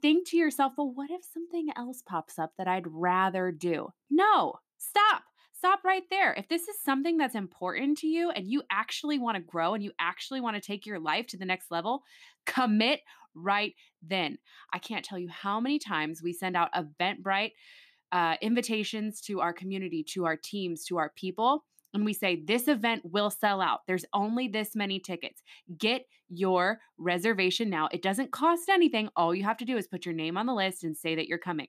to yourself, well, what if something else pops up that I'd rather do? No, stop, stop right there. If this is something that's important to you and you actually wanna grow and you actually wanna take your life to the next level, commit right then. I can't tell you how many times we send out Eventbrite uh, invitations to our community, to our teams, to our people and we say this event will sell out there's only this many tickets get your reservation now it doesn't cost anything all you have to do is put your name on the list and say that you're